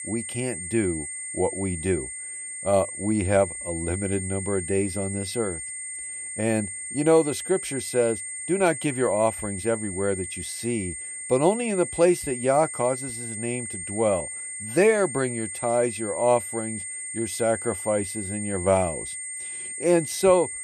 we can't do what we do. Uh, we have a limited number of days on this earth. And you know, the scripture says, Do not give your offerings everywhere that you see, but only in the place that Yah causes His name to dwell. There bring your tithes, your offerings, your sacrifices, and your vows. And so